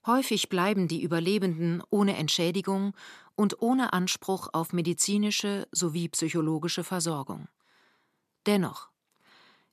Häufig bleiben die Überlebenden ohne Entschädigung und ohne Anspruch auf medizinische sowie psychologische Versorgung. Dennoch,